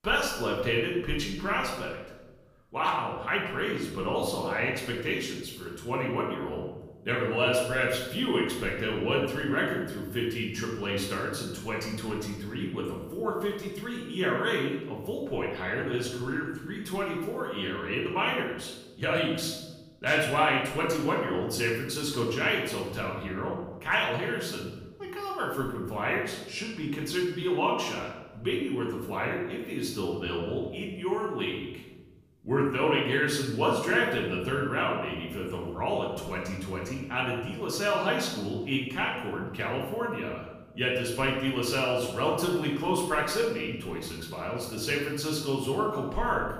best left handed pitching prospect. Wow, high praise, but also high expectations for a twenty one year old. Nevertheless, perhaps few expect a 1 3 record through 15 AAA starts in 2023 with a 453 ERA, a full point higher than his career 324 ERA in the minors. Yikes! That's why 21 year old San Francisco Giants hometown hero, Kyle Harrison, like all of our frequent flyers, should be considered to be a long shot, who may be worth a flyer if he is still available in your league. Worth noting, Harrison was drafted the third round 85th overall in 2020 out of De La High School in Concord, California. Yet, despite De La Salle's relatively close proximity, 26 miles, to San Francisco's Oracle Park,